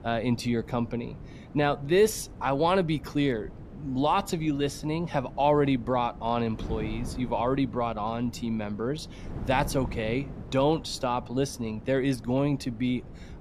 into your company now this i want to be clear lots of you listening have already brought on employees you've already brought on team members that's okay don't stop listening there is going to be